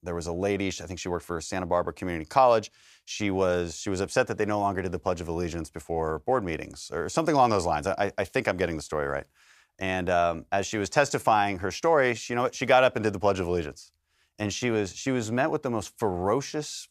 there was a lady. She, I think she worked for Santa Barbara Community College. She was she was upset that they no longer did the Pledge of Allegiance before board meetings, or something along those lines. I, I think I'm getting the story right. And um, as she was testifying her story, she, you know, what? she got up and did the Pledge of Allegiance, and she was she was met with the most ferocious